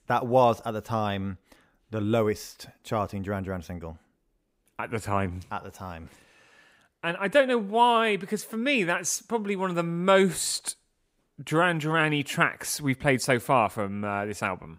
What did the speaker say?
that was at the time the lowest-charting Duran Duran single. At the time. At the time. And I don't know why, because for me, that's probably one of the most Duran Durani tracks we've played so far from uh, this album.